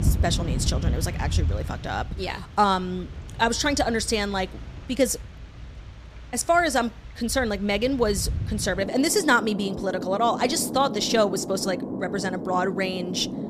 special needs children. It was like actually really fucked up. Yeah. Um, I was trying to understand like because as far as I'm concerned like Megan was conservative and this is not me being political at all I just thought the show was supposed to like represent a broad range